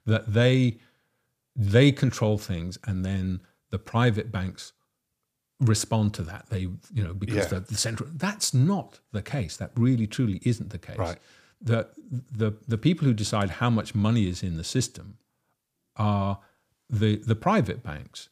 that they they control things and then the private banks respond to that. They you know because the central that's not the case. That really truly isn't the case. Right that the the people who decide how much money is in the system are the the private banks